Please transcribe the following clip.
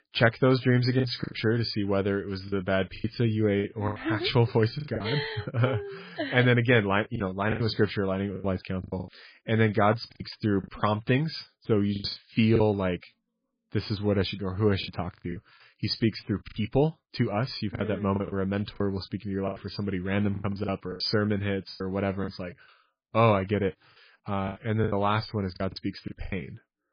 check those dreams against scripture to see whether it was the bad pizza you ate or actual voice of god and then again line, you know lining it with scripture lining it with wise counsel and then god speaks through promptings so you just feel like this is what I should go. Who I should talk to? He speaks through people to us. You've mm. had that moment where a mentor will speak into your life, or somebody random comes up, or a sermon hits, or whatever. And it's like, oh, I get it. Uh, and then the last one is God speaks through pain. Mm.